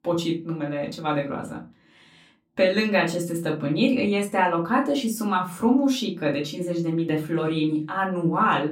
pocit numele ceva de groază. Pe lângă aceste stăpâniri îi este alocată și suma frumușică de 50.000 de florini anual